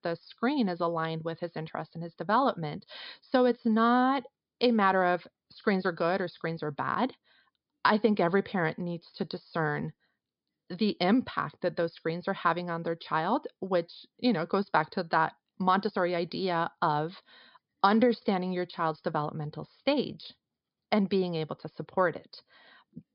the screen is aligned with his interests and his development. So it's not a matter of screens are good or screens are bad. I think every parent needs to discern the impact that those screens are having on their child which you know goes back to that montessori idea of understanding your child's developmental stage and being able to support it